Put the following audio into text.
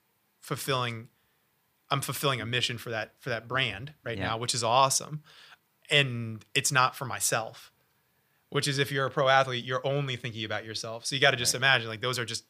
fulfilling I'm fulfilling a mission for that for that brand right yeah. now, which is awesome and it's not for myself which is if you're a pro athlete you're only thinking about yourself so you got to just right. imagine like those are just